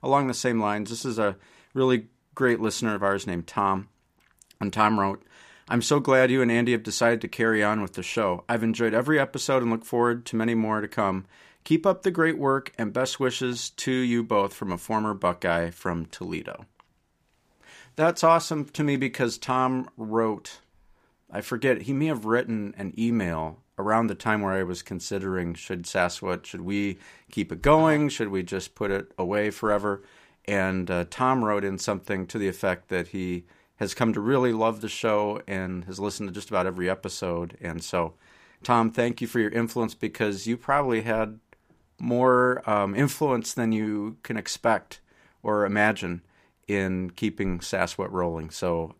along the same lines. This is a really great listener of ours named Tom. And Tom wrote, I'm so glad you and Andy have decided to carry on with the show. I've enjoyed every episode and look forward to many more to come. Keep up the great work and best wishes to you both from a former Buckeye from Toledo. That's awesome to me because Tom wrote, i forget he may have written an email around the time where i was considering should saswat should we keep it going should we just put it away forever and uh, tom wrote in something to the effect that he has come to really love the show and has listened to just about every episode and so tom thank you for your influence because you probably had more um, influence than you can expect or imagine in keeping saswat rolling so